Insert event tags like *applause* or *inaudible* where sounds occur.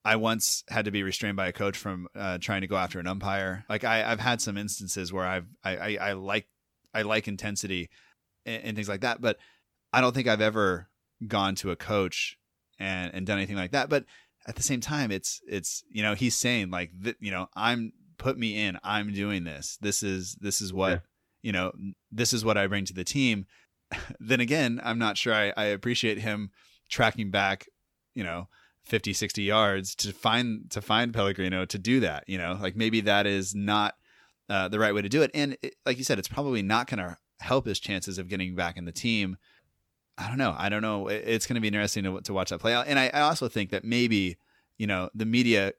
I once had to be restrained by a coach from uh, trying to go after an umpire. Like I, I've had some instances where I've I, I, I like I like intensity and things like that. But I don't think I've ever gone to a coach and, and done anything like that. But at the same time, it's, it's, you know, he's saying like, th- you know, I'm put me in, I'm doing this. This is, this is what, yeah. you know, this is what I bring to the team. *laughs* then again, I'm not sure I, I appreciate him tracking back, you know, 50, 60 yards to find, to find Pellegrino to do that. You know, like maybe that is not uh, the right way to do it. And it, like you said, it's probably not going to, help his chances of getting back in the team. I don't know. I don't know. It's going to be interesting to, to watch that play out. And I, I also think that maybe, you know, the media